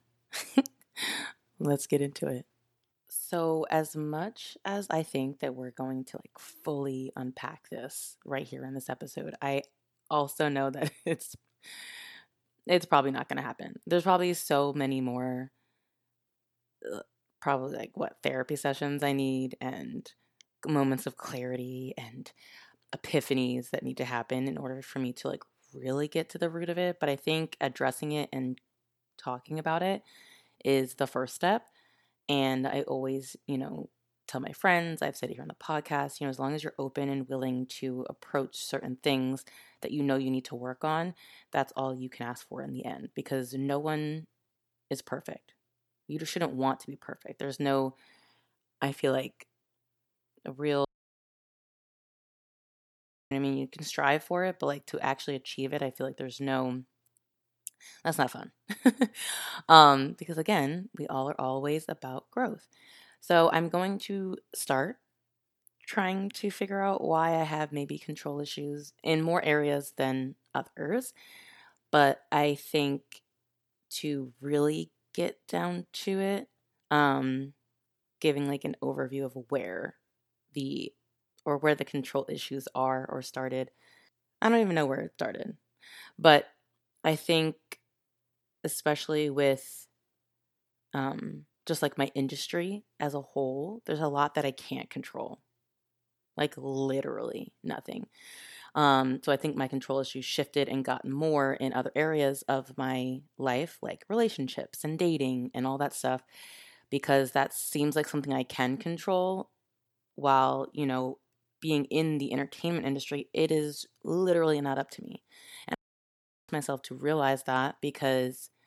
let's get into it so as much as i think that we're going to like fully unpack this right here in this episode i also know that it's it's probably not going to happen there's probably so many more Probably like what therapy sessions I need and moments of clarity and epiphanies that need to happen in order for me to like really get to the root of it. but I think addressing it and talking about it is the first step. And I always you know tell my friends I've said it here on the podcast, you know as long as you're open and willing to approach certain things that you know you need to work on, that's all you can ask for in the end because no one is perfect you just shouldn't want to be perfect. There's no I feel like a real know what I mean? You can strive for it, but like to actually achieve it, I feel like there's no that's not fun. um because again, we all are always about growth. So, I'm going to start trying to figure out why I have maybe control issues in more areas than others, but I think to really get down to it um giving like an overview of where the or where the control issues are or started i don't even know where it started but i think especially with um just like my industry as a whole there's a lot that i can't control like literally nothing um, so, I think my control issues shifted and gotten more in other areas of my life, like relationships and dating and all that stuff, because that seems like something I can control while, you know, being in the entertainment industry, it is literally not up to me. And force myself to realize that because,